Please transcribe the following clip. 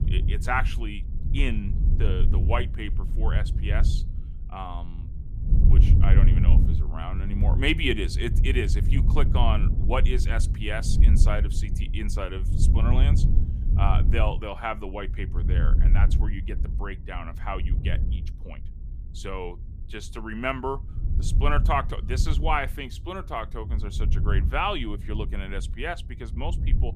it, it's actually in the the white paper for sps um which i don't even know if is around anymore maybe it is it, it is if you click on what is sps inside of ct inside of splinterlands uh, they'll they'll have the white paper there and that's where you get the breakdown of how you get each point so just to remember the splinter talk to- this is why i think splinter talk tokens are such a great value if you're looking at sps because most people